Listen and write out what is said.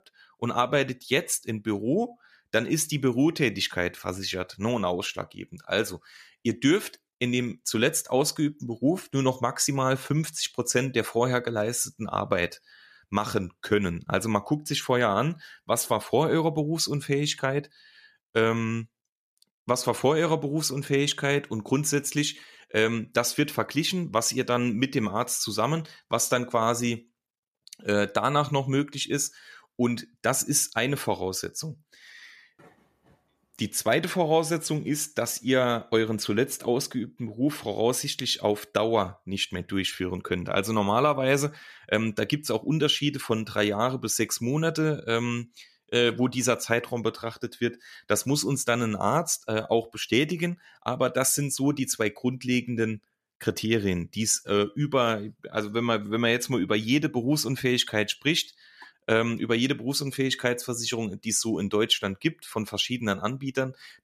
und arbeitet jetzt im Büro, dann ist die Bürotätigkeit versichert, non ausschlaggebend. Also, ihr dürft in dem zuletzt ausgeübten Beruf nur noch maximal 50 Prozent der vorher geleisteten Arbeit machen können. Also man guckt sich vorher an, was war vor Ihrer Berufsunfähigkeit, ähm, was war vor Ihrer Berufsunfähigkeit und grundsätzlich, ähm, das wird verglichen, was ihr dann mit dem Arzt zusammen, was dann quasi äh, danach noch möglich ist und das ist eine Voraussetzung. Die zweite Voraussetzung ist, dass ihr euren zuletzt ausgeübten Beruf voraussichtlich auf Dauer nicht mehr durchführen könnt. Also normalerweise, ähm, da gibt es auch Unterschiede von drei Jahren bis sechs Monate, ähm, äh, wo dieser Zeitraum betrachtet wird. Das muss uns dann ein Arzt äh, auch bestätigen. Aber das sind so die zwei grundlegenden Kriterien, die es äh, über, also wenn man, wenn man jetzt mal über jede Berufsunfähigkeit spricht, über jede Berufsunfähigkeitsversicherung, die es so in Deutschland gibt, von verschiedenen Anbietern,